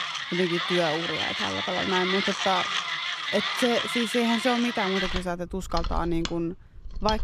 jotenkin työuria ja tällä tavalla. Näin. Mutta siihen et se on siis ole mitään muuta kuin se, että uskaltaa niin kun,